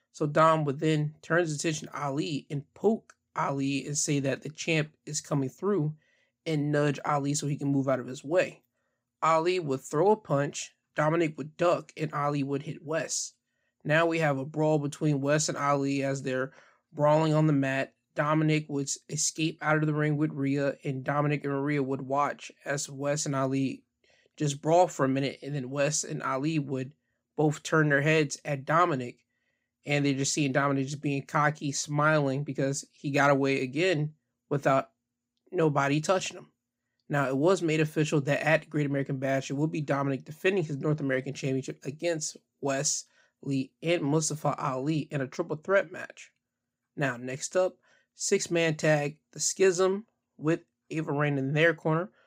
So, Dom would then turn his attention to Ali and poke Ali and say that the champ is coming through and nudge Ali so he can move out of his way. Ali would throw a punch, Dominic would duck, and Ali would hit Wes. Now we have a brawl between Wes and Ali as they're brawling on the mat. Dominic would escape out of the ring with Rhea, and Dominic and Rhea would watch as Wes and Ali just brawl for a minute, and then Wes and Ali would both turn their heads at Dominic, and they just seeing Dominic just being cocky, smiling because he got away again without nobody touching him. Now it was made official that at the Great American Bash it would be Dominic defending his North American Championship against Wes Lee and Mustafa Ali in a triple threat match. Now next up. Six man tag, the Schism with Ava Reign in their corner.